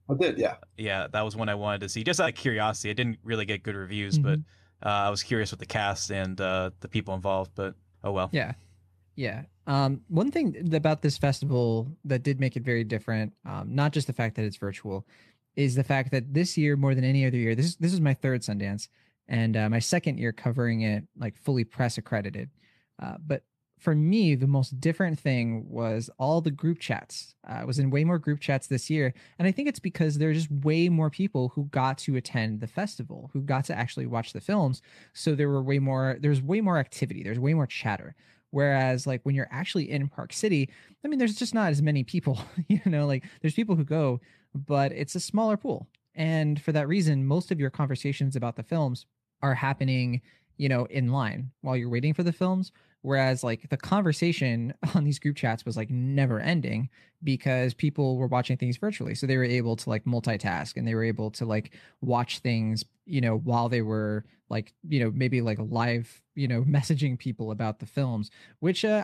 i did yeah yeah that was one i wanted to see just out of curiosity It didn't really get good reviews mm-hmm. but uh i was curious with the cast and uh the people involved but oh well yeah yeah um one thing th- about this festival that did make it very different um not just the fact that it's virtual is the fact that this year more than any other year this is, this is my third sundance and uh, my second year covering it like fully press accredited uh but for me the most different thing was all the group chats. Uh, I was in way more group chats this year, and I think it's because there's just way more people who got to attend the festival, who got to actually watch the films, so there were way more there's way more activity, there's way more chatter. Whereas like when you're actually in Park City, I mean there's just not as many people, you know, like there's people who go, but it's a smaller pool. And for that reason most of your conversations about the films are happening you know in line while you're waiting for the films whereas like the conversation on these group chats was like never ending because people were watching things virtually so they were able to like multitask and they were able to like watch things you know while they were like you know maybe like live you know messaging people about the films which